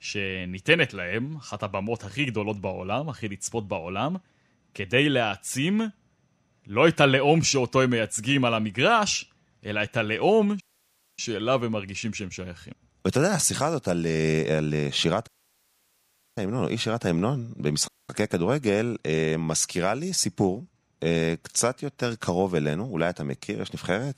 שניתנת להם, אחת הבמות הכי גדולות בעולם, הכי לצפות בעולם, כדי להעצים לא את הלאום שאותו הם מייצגים על המגרש, אלא את הלאום שאליו הם מרגישים שהם שייכים. ואתה יודע, השיחה הזאת על, על שירת ההמנון, או אי שירת ההמנון במשחקי כדורגל, מזכירה לי סיפור. קצת יותר קרוב אלינו, אולי אתה מכיר, יש